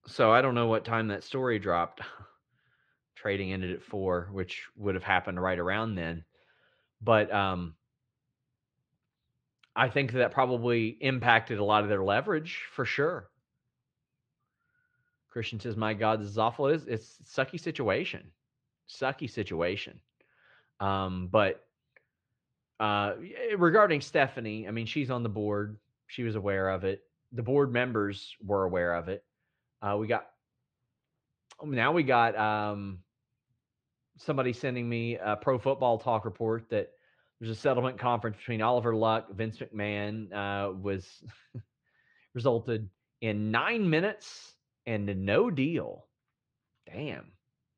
So, I don't know what time that story dropped. Trading ended at 4, which would have happened right around then. But um I think that probably impacted a lot of their leverage for sure christian says my god this is awful it is, it's a sucky situation sucky situation um, but uh, regarding stephanie i mean she's on the board she was aware of it the board members were aware of it uh, we got now we got um, somebody sending me a pro football talk report that there's a settlement conference between oliver luck vince mcmahon uh, was resulted in nine minutes and no deal damn